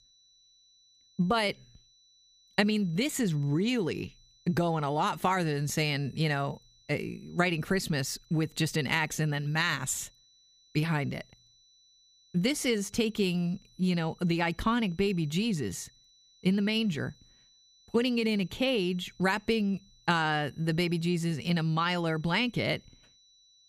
But I mean, this is really going a lot farther than saying, you know, writing Christmas with just an X and then mass behind it. This is taking, you know, the iconic baby Jesus in the manger putting it in a cage wrapping uh, the baby jesus in a mylar blanket